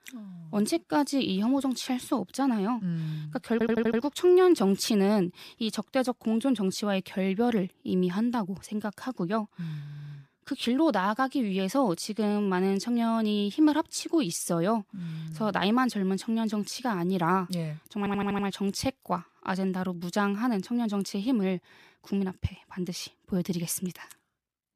어. 언제까지 이 혐오 정치 할수 없잖아요. 음. 그러니까 결국 청년 정치는 이 적대적 공존 정치와의 결별을 이미 한다고 생각하고요. 음. 그 길로 나아가기 위해서 지금 많은 청년이 힘을 합치고 있어요. 음. 그래서 나이만 젊은 청년 정치가 아니라 예. 정말 정책과 아젠다로 무장하는 청년 정치의 힘을 국민 앞에 반드시 보여드리겠습니다.